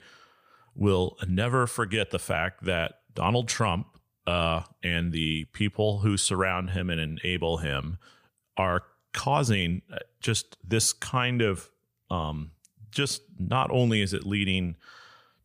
will never forget the fact that Donald Trump uh, and the people who surround him and enable him are causing just this kind of um, just not only is it leading